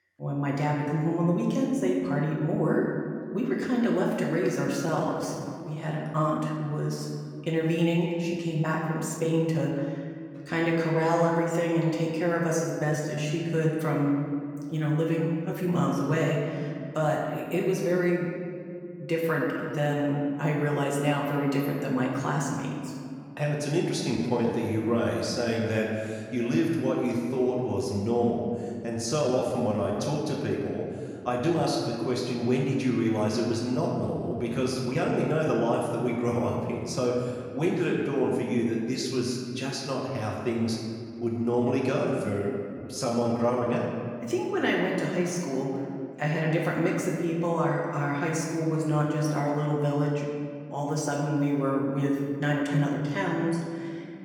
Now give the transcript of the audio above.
When my dad would come home on the weekends, they partied more. We were kind of left to raise ourselves. We had an aunt who was intervening. She came back from Spain to kind of corral everything and take care of us as best as she could from, you know, living a few miles away. But it was very different than I realize now, very different than my classmates. And it's an interesting point that you raise, saying that you lived what you thought was normal. And so often when I talk to people, I do ask the question, when did you realize it was not normal? Because we only know the life that we grow up in. So when did it dawn for you that this was just not how things would normally go for someone growing up? I think when I went to high school, i had a different mix of people our, our high school was not just our little village all of a sudden we were with nine or ten other towns